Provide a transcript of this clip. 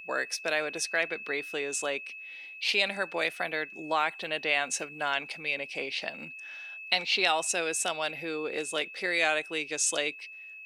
works but i would describe it briefly as like she and her boyfriend are locked in a dance of non communication and she also is someone who is like periodically just like